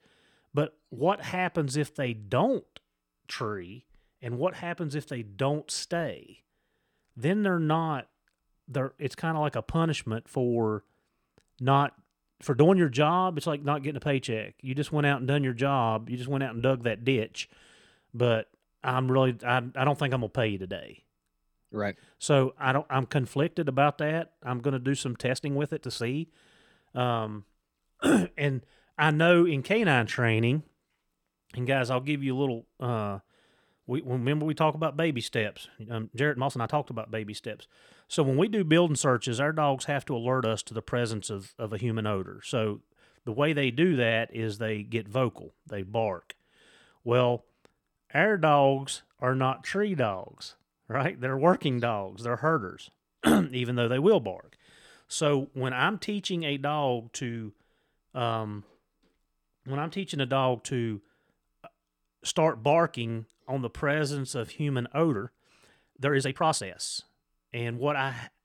But what happens if they don't tree, and what happens if they don't stay? Then they're not. They're. It's kind of like a punishment for not for doing your job. It's like not getting a paycheck. You just went out and done your job. You just went out and dug that ditch. But I'm really. I, I don't think I'm gonna pay you today. Right. So I don't. I'm conflicted about that. I'm going to do some testing with it to see. Um, And I know in canine training, and guys, I'll give you a little. uh, We remember we talk about baby steps. Um, Jarrett and Moss and I talked about baby steps. So when we do building searches, our dogs have to alert us to the presence of, of a human odor. So the way they do that is they get vocal. They bark. Well, our dogs are not tree dogs. Right, they're working dogs. They're herders, even though they will bark. So when I'm teaching a dog to, um, when I'm teaching a dog to start barking on the presence of human odor, there is a process, and what I